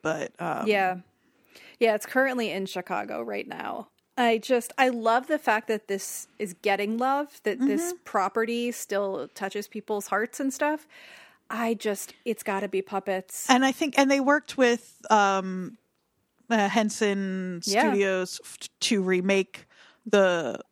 but um, yeah yeah it's currently in chicago right now i just i love the fact that this is getting love that mm-hmm. this property still touches people's hearts and stuff i just it's gotta be puppets and i think and they worked with um uh, henson yeah. studios to remake the